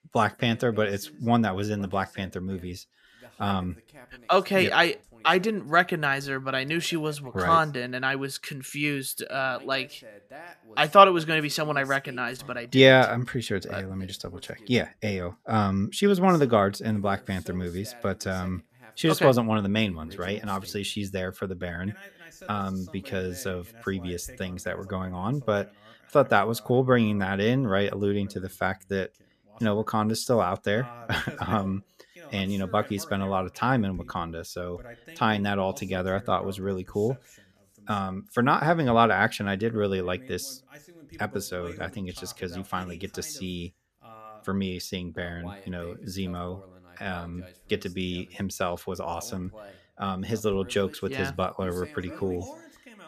Black Panther, but it's one that was in the Black Panther movies. Um, okay yeah. i I didn't recognize her, but I knew she was Wakandan, right. and I was confused. Uh, like, I thought it was going to be someone I recognized, but I didn't. Yeah, I'm pretty sure it's but... A. Let me just double check. Yeah, Ayo. Um, she was one of the guards in the Black Panther movies, but um, she just okay. wasn't one of the main ones, right? And obviously, she's there for the Baron um, because of previous things that were going on. But I thought that was cool bringing that in, right? Alluding to the fact that. You know, Wakanda's still out there. um, and, you know, Bucky spent a lot of time in Wakanda. So tying that all together, I thought was really cool. Um, for not having a lot of action, I did really like this episode. I think it's just because you finally get to see, for me, seeing Baron, you know, Zemo um, get to be himself was awesome. Um, his little jokes with yeah. his butler were pretty cool.